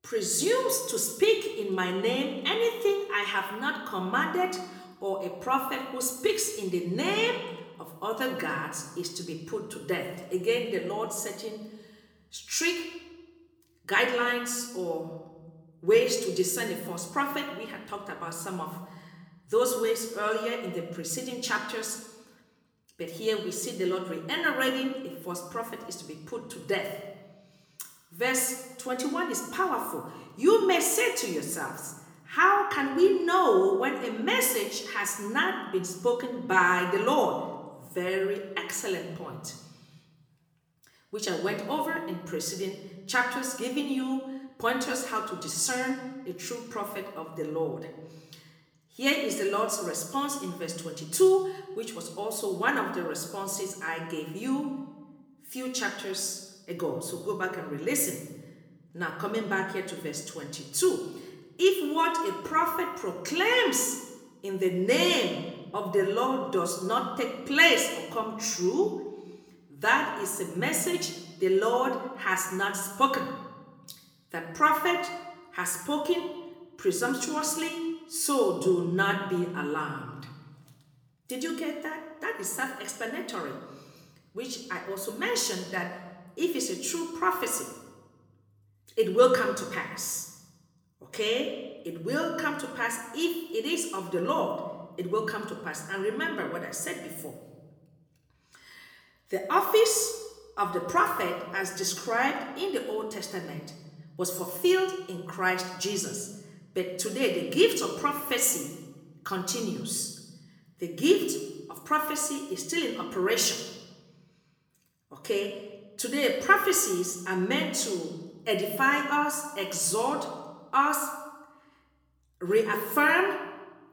presumes to speak in my name anything I have not commanded, or a prophet who speaks in the name of other gods, is to be put to death. Again, the Lord setting strict guidelines or ways to discern a false prophet. We had talked about some of those ways earlier in the preceding chapters. But here we see the Lord reiterating a false prophet is to be put to death. Verse 21 is powerful. You may say to yourselves, How can we know when a message has not been spoken by the Lord? Very excellent point, which I went over in preceding chapters, giving you pointers how to discern a true prophet of the Lord here is the lord's response in verse 22 which was also one of the responses i gave you a few chapters ago so go back and re-listen now coming back here to verse 22 if what a prophet proclaims in the name of the lord does not take place or come true that is a message the lord has not spoken that prophet has spoken presumptuously so, do not be alarmed. Did you get that? That is self explanatory, which I also mentioned that if it's a true prophecy, it will come to pass. Okay? It will come to pass. If it is of the Lord, it will come to pass. And remember what I said before the office of the prophet, as described in the Old Testament, was fulfilled in Christ Jesus but today the gift of prophecy continues the gift of prophecy is still in operation okay today prophecies are meant to edify us exhort us reaffirm